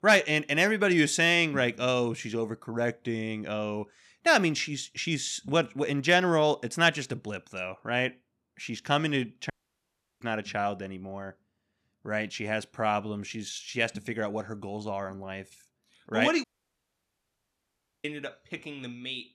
Right. And, and everybody was saying, like, oh, she's overcorrecting. Oh, no. I mean, she's, she's, what, what, in general, it's not just a blip, though, right? She's coming to terms she's not a child anymore, right? She has problems. She's, she has to figure out what her goals are in life, right? Well, what do you, ended up picking the mate